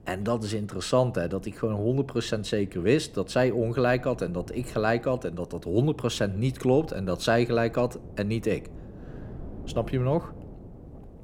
En dat is interessant hè, dat ik gewoon 100% zeker wist dat zij ongelijk had en dat ik gelijk had en dat dat 100% niet klopt en dat zij gelijk had en niet ik. Snap je me nog?